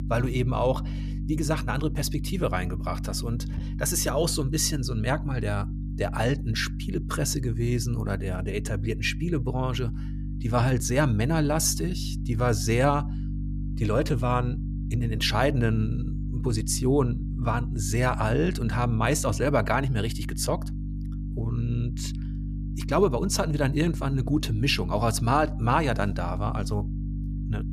weil du eben auch, wie gesagt, eine andere Perspektive reingebracht hast. Und das ist ja auch so ein bisschen so ein Merkmal der, der alten Spielepresse gewesen oder der, der etablierten Spielebranche. Die war halt sehr männerlastig, die war sehr, die Leute waren in den entscheidenden Positionen, waren sehr alt und haben meist auch selber gar nicht mehr richtig gezockt und ich glaube, bei uns hatten wir dann irgendwann eine gute Mischung. Auch als Maja dann da war, also ne,